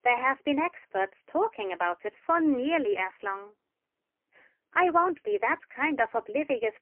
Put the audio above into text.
There have been experts talking about it for nearly as long. I won't be that kind of oblivious